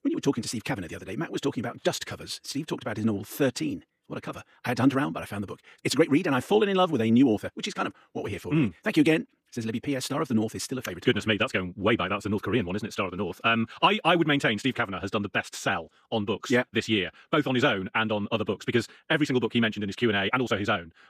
When you were talking to Steve Kavanagh the other day, Matt was talking about dust covers. Steve talked about his novel 13. What a cover. I had to hunt around, but I found the book. It's a great read, and I've fallen in love with a new author, which is kind of what we're here for. Really. Mm. Thank you again, says Libby P.S. Star of the North is still a favorite. Goodness mine. me, that's going way back. That's the North Korean one, isn't it? Star of the North. Um, I, I would maintain Steve Kavanagh has done the best sell on books yeah. this year, both on his own and on other books, because every single book he mentioned in his q&a and also his own